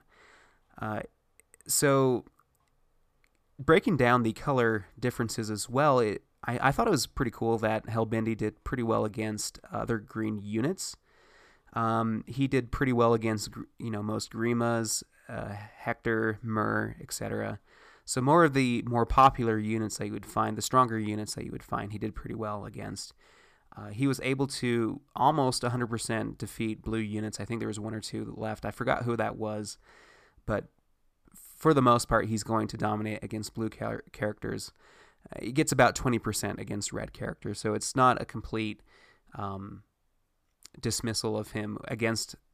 uh, so breaking down the color differences as well it, I, I thought it was pretty cool that hellbendy did pretty well against other green units um, he did pretty well against you know most grimas uh, hector Myrrh, etc so more of the more popular units that you would find the stronger units that you would find he did pretty well against uh, he was able to almost 100% defeat blue units i think there was one or two left i forgot who that was but for the most part he's going to dominate against blue char- characters uh, he gets about 20% against red characters so it's not a complete um, dismissal of him against